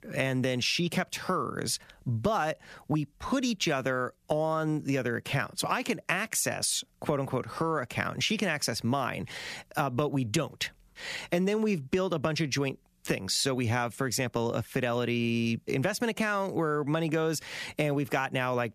and then she kept hers. But we put each other on the other account. So I can access, quote unquote, her account. And she can access mine, uh, but we don't. And then we've built a bunch of joint things. So we have, for example, a Fidelity investment account where money goes. And we've got now